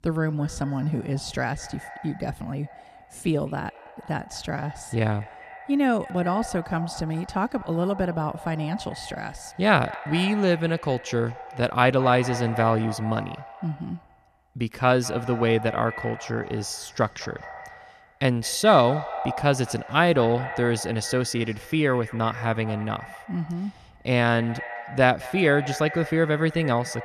the room with someone who is stressed you, f- you definitely feel that that stress yeah you know what also comes to me talk a little bit about financial stress yeah we live in a culture that idolizes and values money mm-hmm. because of the way that our culture is structured and so because it's an idol there's an associated fear with not having enough mm-hmm. and that fear just like with fear of everything else